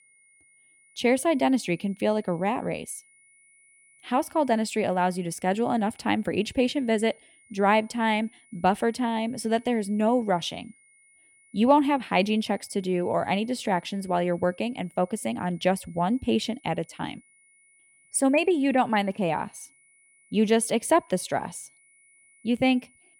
Chairside dentistry can feel like a rat race. House call dentistry allows you to schedule enough time for each patient visit, drive time, buffer time so that there's no rushing. You won't have hygiene checks to do or any distractions while you're working and focusing on just one patient at a time. So maybe you don't mind the chaos. You just accept the stress. You think